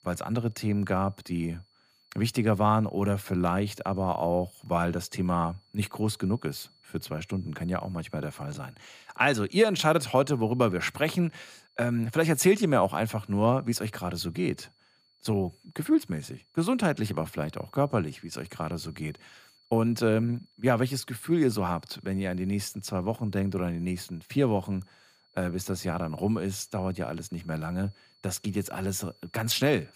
weil es andere Themen gab, die wichtiger waren. Oder vielleicht aber auch, weil das Thema nicht groß genug ist. Für zwei Stunden kann ja auch manchmal der Fall sein. Also, ihr entscheidet heute, worüber wir sprechen. Ähm, vielleicht erzählt ihr mir auch einfach nur, wie es euch gerade so geht. So gefühlsmäßig, gesundheitlich, aber vielleicht auch körperlich, wie es euch gerade so geht. Und ähm, ja, welches Gefühl ihr so habt, wenn ihr an die nächsten zwei Wochen denkt oder an die nächsten vier Wochen, äh, bis das Jahr dann rum ist, dauert ja alles nicht mehr lange. Das geht jetzt alles ganz schnell,